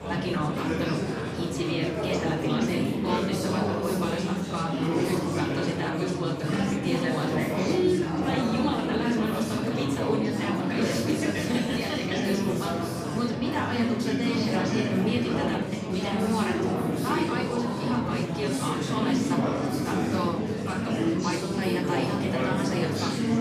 mäkin oon kattonut vie kesällä tilasin voltista vaikka kuin paljon safkaa. Ja nyt kun katsoo sitä just luottokarttia tieteen mä oon silleen, että hei, rai, jumalata olisi ostaa vaikka pizzauni. Ja tehdään vaikka itsekin, Tiedättekö sen summan. Mutta mitä ajatuksia teille herää siitä, mä mietin tätä, että miten nuoret tai aikuiset ihan kaikki, jotka on somessa katsoo vaikka vaikuttajia tai ihan ketä tahansa, jotka